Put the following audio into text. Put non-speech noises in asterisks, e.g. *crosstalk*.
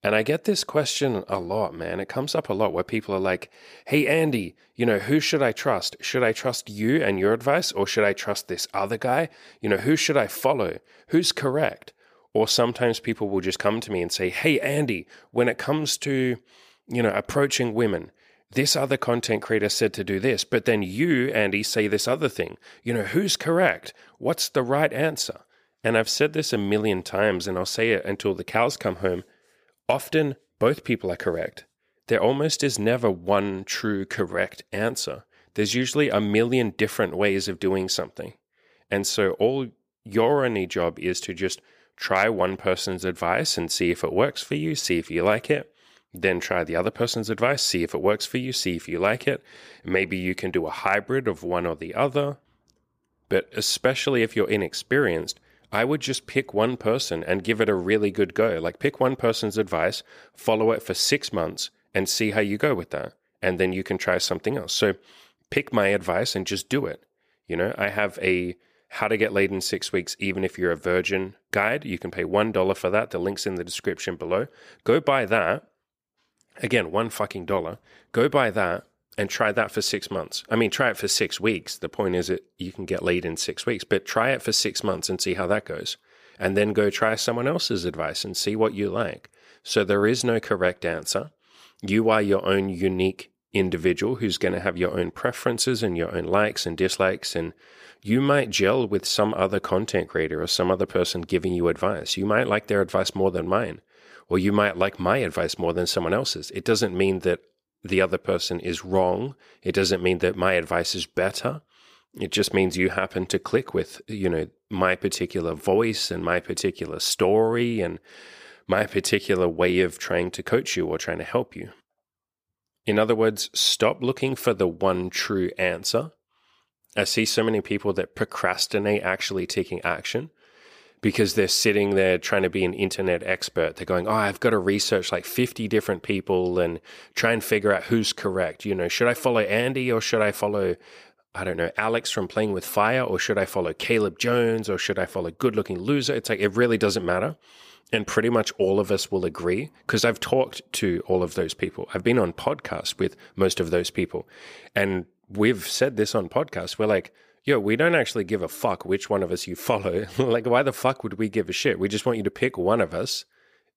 and i get this question a lot man it comes up a lot where people are like hey andy you know who should i trust should i trust you and your advice or should i trust this other guy you know who should i follow who's correct or sometimes people will just come to me and say hey andy when it comes to you know approaching women this other content creator said to do this, but then you, Andy, say this other thing. You know, who's correct? What's the right answer? And I've said this a million times and I'll say it until the cows come home. Often both people are correct. There almost is never one true correct answer. There's usually a million different ways of doing something. And so all your only job is to just try one person's advice and see if it works for you, see if you like it. Then try the other person's advice, see if it works for you, see if you like it. Maybe you can do a hybrid of one or the other. But especially if you're inexperienced, I would just pick one person and give it a really good go. Like pick one person's advice, follow it for six months and see how you go with that. And then you can try something else. So pick my advice and just do it. You know, I have a how to get laid in six weeks, even if you're a virgin guide. You can pay $1 for that. The link's in the description below. Go buy that. Again, one fucking dollar. Go buy that and try that for six months. I mean, try it for six weeks. The point is that you can get laid in six weeks, but try it for six months and see how that goes. And then go try someone else's advice and see what you like. So there is no correct answer. You are your own unique individual who's going to have your own preferences and your own likes and dislikes and you might gel with some other content creator or some other person giving you advice. You might like their advice more than mine, or you might like my advice more than someone else's. It doesn't mean that the other person is wrong. It doesn't mean that my advice is better. It just means you happen to click with, you know, my particular voice and my particular story and my particular way of trying to coach you or trying to help you. In other words, stop looking for the one true answer. I see so many people that procrastinate actually taking action because they're sitting there trying to be an internet expert. They're going, oh, I've got to research like 50 different people and try and figure out who's correct. You know, should I follow Andy or should I follow, I don't know, Alex from Playing with Fire, or should I follow Caleb Jones, or should I follow good looking loser? It's like it really doesn't matter. And pretty much all of us will agree because I've talked to all of those people. I've been on podcasts with most of those people. And we've said this on podcasts. We're like, yo, we don't actually give a fuck which one of us you follow. *laughs* like, why the fuck would we give a shit? We just want you to pick one of us